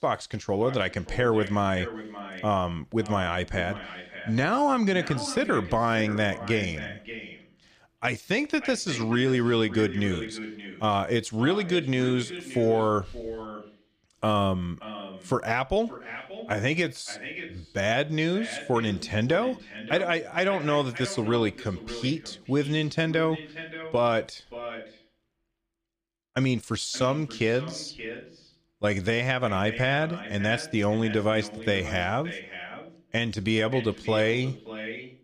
controller that I can pair with my, um, with my iPad. Now I'm going to consider buying that game. I think that this is really, really good news. Uh, it's really good news for, um, for Apple. I think it's bad news for Nintendo. I, I don't know that this will really compete with Nintendo, but I mean, for some kids, like they have an iPad and that's the only device that they have, and to be able to play